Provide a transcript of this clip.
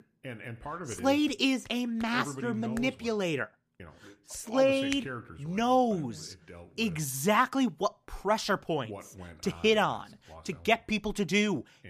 Slade is a master manipulator. Slade knows exactly what pressure points to hit on to get people to do